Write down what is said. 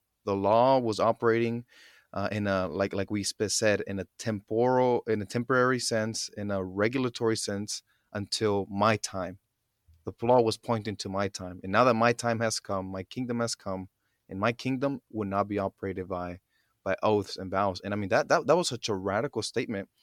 the law was operating uh, in a like, like we said in a temporal in a temporary sense in a regulatory sense until my time the law was pointing to my time and now that my time has come my kingdom has come and my kingdom would not be operated by by oaths and vows and i mean that, that that was such a radical statement